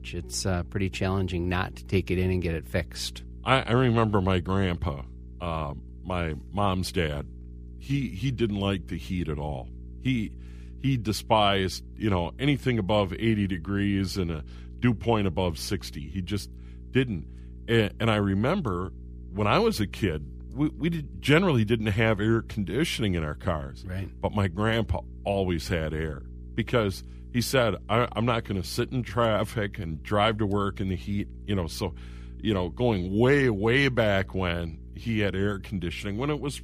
it's uh, pretty challenging not to take it in and get it fixed. I, I remember my grandpa, uh, my mom's dad. He he didn't like the heat at all. He he despised you know anything above eighty degrees and a dew point above sixty. He just didn't. And, and I remember when I was a kid, we, we did, generally didn't have air conditioning in our cars. Right. But my grandpa. Always had air because he said, I, "I'm not going to sit in traffic and drive to work in the heat." You know, so, you know, going way, way back when he had air conditioning, when it was